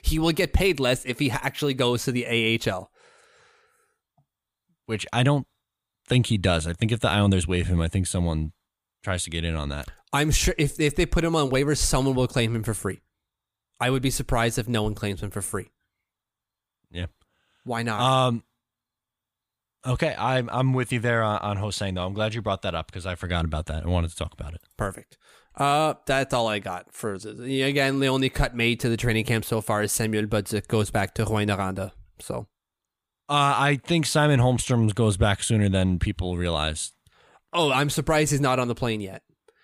he will get paid less if he actually goes to the AHL. Which I don't. I think he does. I think if the Islanders waive him, I think someone tries to get in on that. I'm sure if if they put him on waivers, someone will claim him for free. I would be surprised if no one claims him for free. Yeah, why not? Um. Okay, I'm I'm with you there on, on Hossein. Though I'm glad you brought that up because I forgot about that. I wanted to talk about it. Perfect. Uh, that's all I got for this. again. The only cut made to the training camp so far is Samuel it goes back to Juan Aranda. So. Uh, I think Simon Holmstrom goes back sooner than people realize. Oh, I'm surprised he's not on the plane yet.